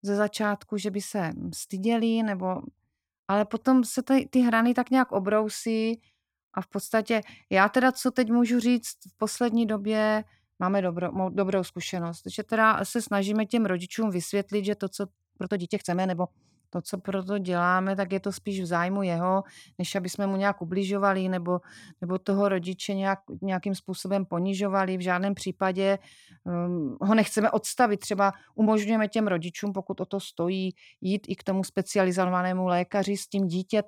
ze začátku, že by se styděli, nebo... ale potom se ty, ty hrany tak nějak obrousí a v podstatě já teda, co teď můžu říct, v poslední době máme dobro, dobrou zkušenost. že teda se snažíme těm rodičům vysvětlit, že to, co pro to dítě chceme, nebo to, co proto děláme, tak je to spíš v zájmu jeho, než aby jsme mu nějak ubližovali, nebo, nebo toho rodiče nějak, nějakým způsobem ponižovali. V žádném případě um, ho nechceme odstavit. Třeba umožňujeme těm rodičům, pokud o to stojí, jít i k tomu specializovanému lékaři s tím